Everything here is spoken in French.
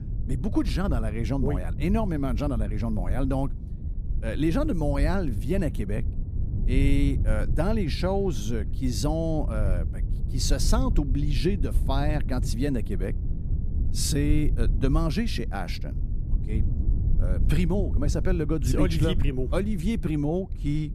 mais beaucoup de gens dans la région de oui. Montréal, énormément de gens dans la région de Montréal. Donc, euh, les gens de Montréal viennent à Québec et euh, dans les choses qu'ils ont euh, ben, qu'ils se sentent obligés de faire quand ils viennent à Québec, c'est euh, de manger chez Ashton. Okay. Euh, Primo, comment il s'appelle le gars du Beach Olivier Club? Primo. Olivier Primo, qui